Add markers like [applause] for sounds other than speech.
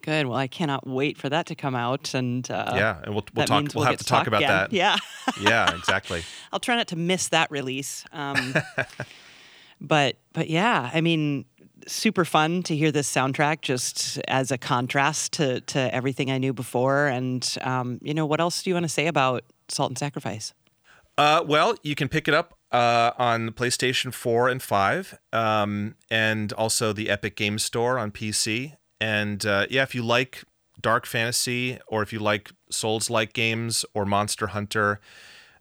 Good. Well, I cannot wait for that to come out. And uh, yeah, and we'll we'll talk. We'll have to, to talk, talk about again. that. Yeah. Yeah. Exactly. [laughs] I'll try not to miss that release. Um, [laughs] but but yeah, I mean. Super fun to hear this soundtrack, just as a contrast to to everything I knew before. And um, you know, what else do you want to say about *Salt and Sacrifice*? Uh, well, you can pick it up uh, on PlayStation Four and Five, um, and also the Epic Games Store on PC. And uh, yeah, if you like dark fantasy, or if you like souls-like games, or Monster Hunter.